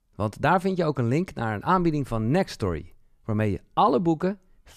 Want daar vind je ook een link naar een aanbieding van Story Waarmee je alle boeken